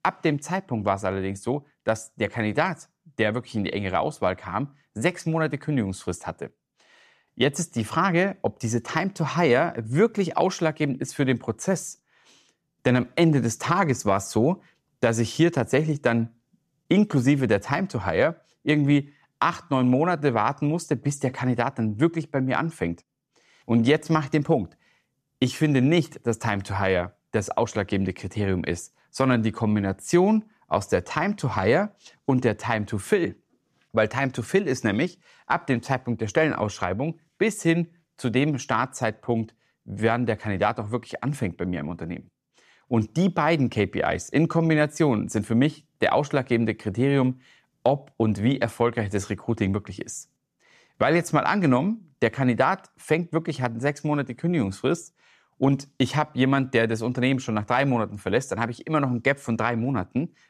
Ab dem Zeitpunkt war es allerdings so, dass der Kandidat, der wirklich in die engere Auswahl kam, sechs Monate Kündigungsfrist hatte. Jetzt ist die Frage, ob diese Time-to-Hire wirklich ausschlaggebend ist für den Prozess. Denn am Ende des Tages war es so, dass ich hier tatsächlich dann inklusive der Time-to-Hire irgendwie acht, neun Monate warten musste, bis der Kandidat dann wirklich bei mir anfängt. Und jetzt mache ich den Punkt. Ich finde nicht, dass Time to Hire das ausschlaggebende Kriterium ist, sondern die Kombination aus der Time to Hire und der Time to Fill. Weil Time to Fill ist nämlich ab dem Zeitpunkt der Stellenausschreibung bis hin zu dem Startzeitpunkt, wann der Kandidat auch wirklich anfängt bei mir im Unternehmen. Und die beiden KPIs in Kombination sind für mich der ausschlaggebende Kriterium, ob und wie erfolgreich das Recruiting wirklich ist. Weil jetzt mal angenommen, der Kandidat fängt wirklich hat sechs Monate Kündigungsfrist und ich habe jemand der das Unternehmen schon nach drei Monaten verlässt dann habe ich immer noch ein Gap von drei Monaten